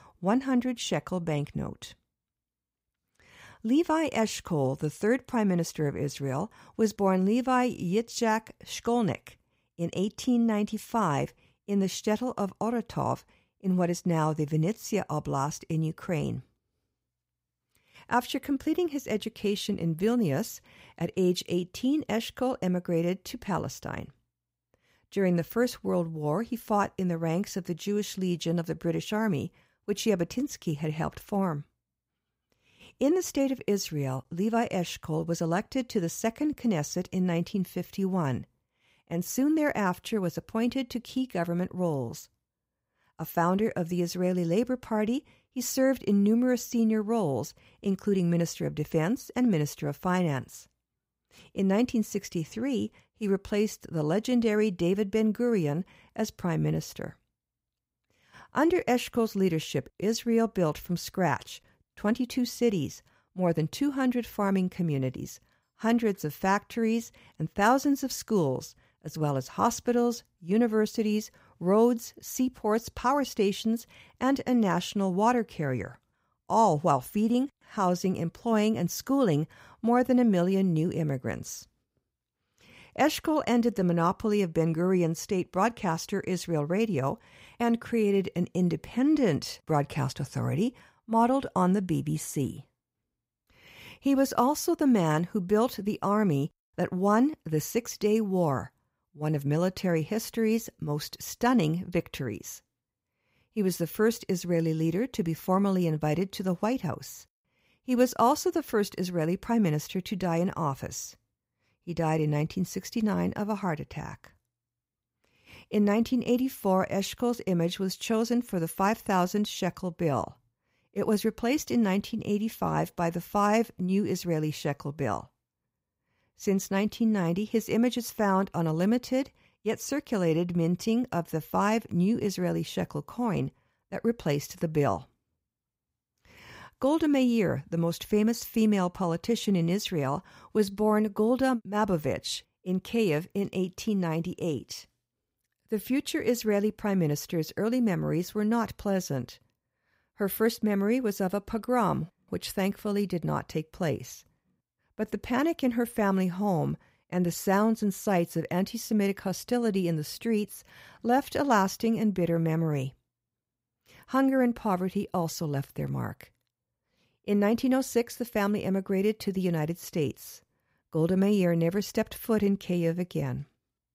100 shekel banknote. Levi Eshkol, the third prime minister of Israel, was born Levi Yitzhak Shkolnik in 1895 in the shtetl of Orotov in what is now the Venetia Oblast in Ukraine. After completing his education in Vilnius, at age 18, Eshkol emigrated to Palestine. During the First World War, he fought in the ranks of the Jewish Legion of the British Army, which Yabotinsky had helped form. In the State of Israel, Levi Eshkol was elected to the Second Knesset in 1951 and soon thereafter was appointed to key government roles. A founder of the Israeli Labor Party, he served in numerous senior roles including minister of defense and minister of finance. In 1963 he replaced the legendary David Ben-Gurion as prime minister. Under Eshkol's leadership Israel built from scratch 22 cities, more than 200 farming communities, hundreds of factories and thousands of schools as well as hospitals universities roads seaports power stations and a national water carrier all while feeding housing employing and schooling more than a million new immigrants eshkol ended the monopoly of ben gurion state broadcaster israel radio and created an independent broadcast authority modeled on the bbc he was also the man who built the army that won the six day war one of military history's most stunning victories. He was the first Israeli leader to be formally invited to the White House. He was also the first Israeli Prime Minister to die in office. He died in 1969 of a heart attack. In 1984, Eshkol's image was chosen for the 5,000 shekel bill. It was replaced in 1985 by the five new Israeli shekel bill. Since 1990, his image is found on a limited, yet circulated minting of the five new Israeli shekel coin that replaced the bill. Golda Meir, the most famous female politician in Israel, was born Golda Mabovitch in Kiev in 1898. The future Israeli prime minister's early memories were not pleasant. Her first memory was of a pogrom, which thankfully did not take place. But the panic in her family home and the sounds and sights of anti-Semitic hostility in the streets left a lasting and bitter memory. Hunger and poverty also left their mark. In nineteen o six, the family emigrated to the United States. Golda Meir never stepped foot in Kiev again.